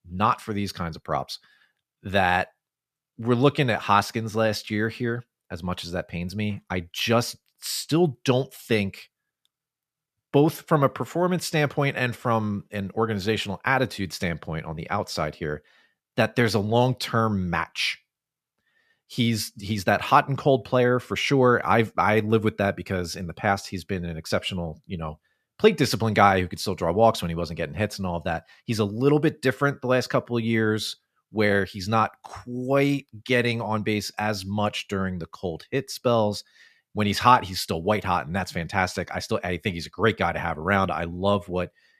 not for these kinds of props, that we're looking at Hoskins last year here, as much as that pains me, I just still don't think. Both from a performance standpoint and from an organizational attitude standpoint on the outside here, that there's a long term match. He's he's that hot and cold player for sure. I've I live with that because in the past he's been an exceptional, you know, plate discipline guy who could still draw walks when he wasn't getting hits and all of that. He's a little bit different the last couple of years, where he's not quite getting on base as much during the cold hit spells. When he's hot, he's still white hot, and that's fantastic. I still, I think he's a great guy to have around. I love what